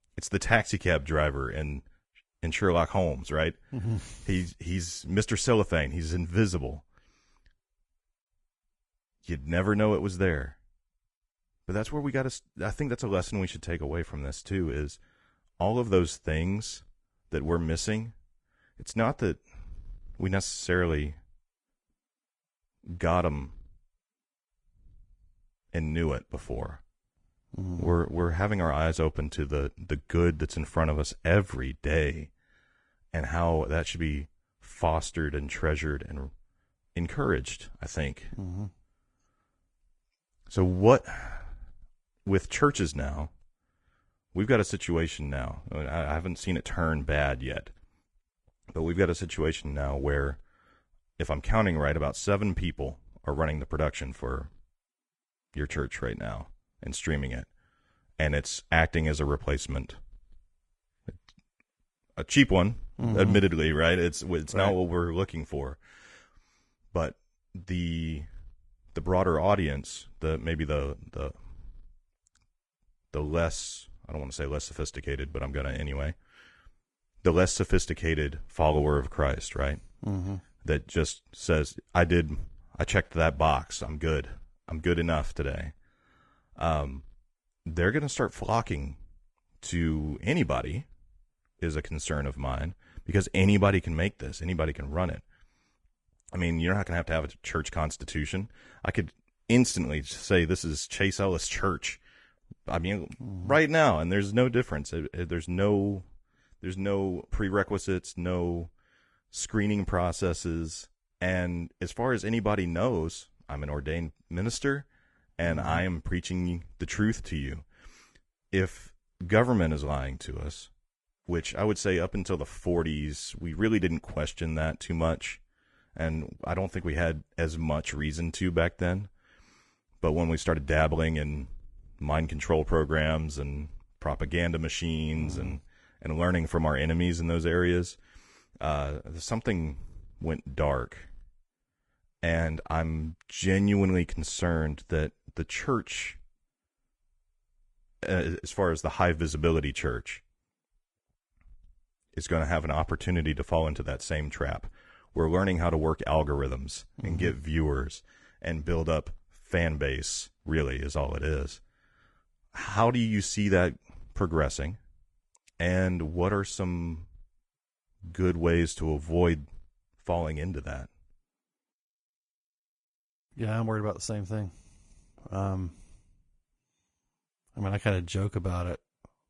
it's the taxi cab driver in, in Sherlock Holmes right mm-hmm. he's he's Mr. Silithain he's invisible you'd never know it was there but that's where we got to I think that's a lesson we should take away from this too is all of those things that we're missing, it's not that we necessarily got them and knew it before. Mm-hmm. We're, we're having our eyes open to the the good that's in front of us every day and how that should be fostered and treasured and encouraged, I think. Mm-hmm. So what with churches now, we've got a situation now. I, mean, I haven't seen it turn bad yet. But we've got a situation now where if I'm counting right about 7 people are running the production for your church right now and streaming it and it's acting as a replacement. A cheap one, mm-hmm. admittedly, right? It's it's right. not what we're looking for. But the the broader audience, the maybe the the the less i don't want to say less sophisticated but i'm gonna anyway the less sophisticated follower of christ right mm-hmm. that just says i did i checked that box i'm good i'm good enough today um they're gonna start flocking to anybody is a concern of mine because anybody can make this anybody can run it i mean you're not gonna to have to have a church constitution i could instantly say this is chase ellis church I mean, right now, and there's no difference. There's no, there's no prerequisites, no screening processes, and as far as anybody knows, I'm an ordained minister, and I am preaching the truth to you. If government is lying to us, which I would say up until the 40s, we really didn't question that too much, and I don't think we had as much reason to back then. But when we started dabbling in Mind control programs and propaganda machines, mm-hmm. and, and learning from our enemies in those areas, uh, something went dark. And I'm genuinely concerned that the church, uh, as far as the high visibility church, is going to have an opportunity to fall into that same trap. We're learning how to work algorithms mm-hmm. and get viewers and build up fan base, really, is all it is how do you see that progressing and what are some good ways to avoid falling into that yeah i'm worried about the same thing um i mean i kind of joke about it